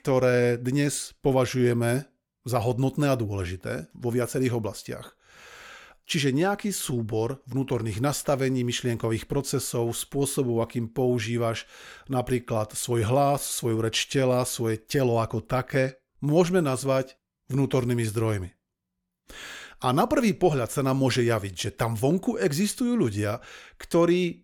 dnes považujeme za hodnotné a dôležité vo viacerých oblastiach. Čiže nejaký súbor vnútorných nastavení, myšlienkových procesov, spôsobu, akým používaš napríklad svoj hlas, svoju reč tela, svoje telo ako také, môžeme nazvať vnútornými zdrojmi. A na prvý pohľad sa nám môže javiť, že tam vonku existujú ľudia, ktorí